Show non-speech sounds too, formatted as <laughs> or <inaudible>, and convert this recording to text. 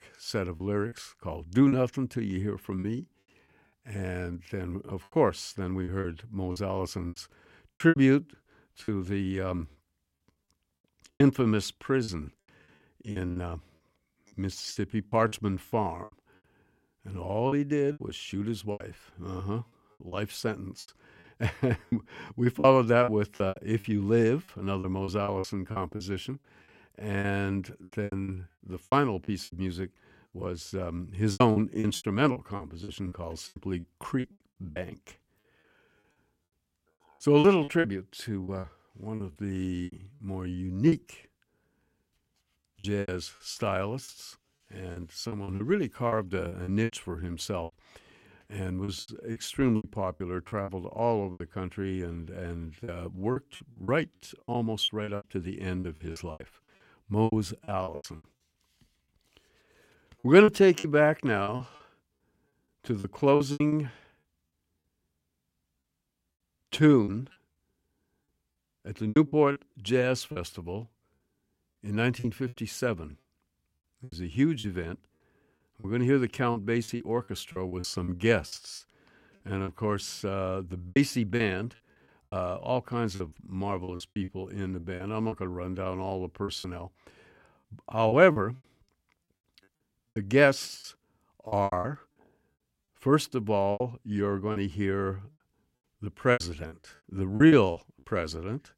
set of lyrics called Do Nothing Till You Hear From Me. And then, of course, then we heard Mose Allison's tribute to the um, infamous prison in uh, Mississippi, Parchman Farm. And all he did was shoot his wife. huh life sentence. <laughs> we followed that with uh, If You Live, another Moe's composition. And then the final piece of music was um, his own instrumental composition called simply Creek Bank. So a little tribute to uh, one of the more unique jazz stylists, and someone who really carved a, a niche for himself and was extremely popular, traveled all over the country and, and uh, worked right almost right up to the end of his life, Mose Allison. We're going to take you back now to the closing tune at the Newport Jazz Festival in 1957. It's a huge event. We're going to hear the Count Basie Orchestra with some guests. And of course, uh, the Basie Band, uh, all kinds of marvelous people in the band. I'm not going to run down all the personnel. However, the guests are, first of all, you're going to hear the president, the real president.